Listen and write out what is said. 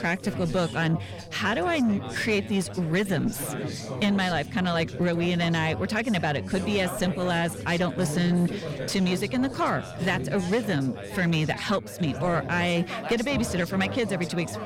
book on how do i create these rhythms in my life kind of like rowan and i were talking about it could be as simple as i don't listen to music in the car that's a rhythm for me that helps me or i get a babysitter for my kids every two weeks